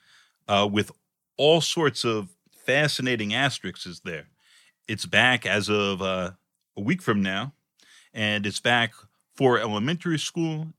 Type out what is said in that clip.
uh, with all sorts of fascinating asterisks there. It's back as of uh, a week from now, and it's back for elementary school